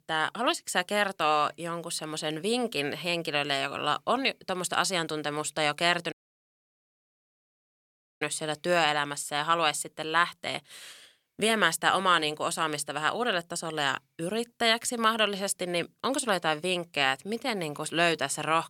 haluaisitko sä kertoa jonkun semmoisen vinkin henkilölle, jolla on tuommoista asiantuntemusta jo kertynyt siellä työelämässä ja haluaisi sitten lähteä viemään sitä omaa niin kuin osaamista vähän uudelle tasolle ja yrittäjäksi mahdollisesti, niin onko sinulla jotain vinkkejä, että miten niin kuin löytää se